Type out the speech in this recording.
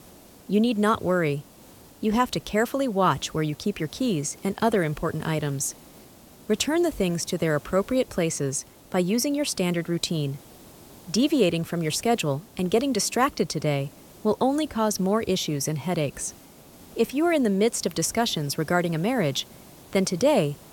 You need not worry. You have to carefully watch where you keep your keys and other important items. Return the things to their appropriate places by using your standard routine. Deviating from your schedule and getting distracted today will only cause more issues and headaches. If you are in the midst of discussions regarding a marriage, then today